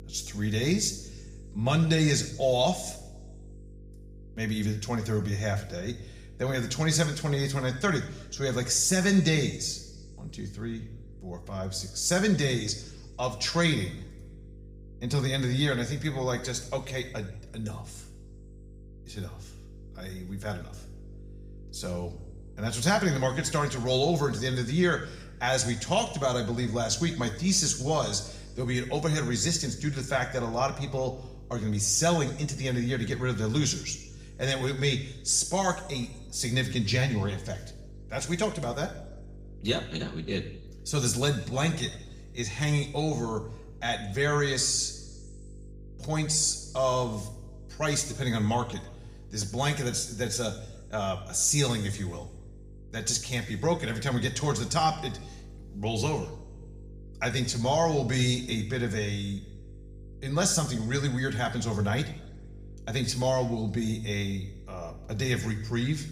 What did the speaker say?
That's three days. Monday is off. Maybe even the 23rd will be a half a day. Then we have the 27th, 28th, 29th, 30th. So we have like seven days. One, two, three, four, five, six, seven days of trading until the end of the year. And I think people are like just, okay, enough. It's enough. I We've had enough. So, and that's what's happening. The market's starting to roll over into the end of the year. As we talked about, I believe, last week, my thesis was there'll be an overhead resistance due to the fact that a lot of people are going to be selling into the end of the year to get rid of their losers, and then it may spark a significant January effect. That's we talked about that. Yep, yeah, we did. So this lead blanket is hanging over at various points of price, depending on market. This blanket that's that's a uh, a ceiling, if you will, that just can't be broken. Every time we get towards the top, it, it rolls over. I think tomorrow will be a bit of a. Unless something really weird happens overnight, I think tomorrow will be a uh, a day of reprieve.